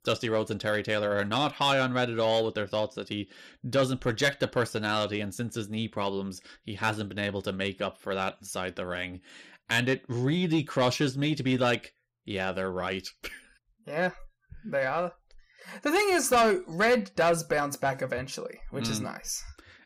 Dusty Rhodes and Terry Taylor are not high on Red at all with their thoughts that he doesn't project a personality, and since his knee problems, he hasn't been able to make up for that inside the ring. And it really crushes me to be like, yeah, they're right. yeah, they are. The thing is, though, Red does bounce back eventually, which mm. is nice.